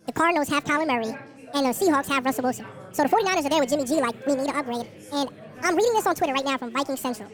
the Cardinals have Kyler Murray, and the Seahawks have Russell Wilson. So the 49ers are there with Jimmy G like we need an upgrade and I'm reading this on Twitter right now from Viking Central.